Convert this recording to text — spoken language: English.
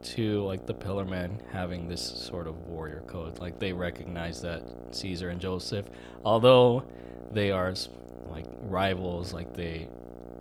to like the pillar man having this sort of warrior code like they recognize that Caesar and Joseph, although they are like rivals, like they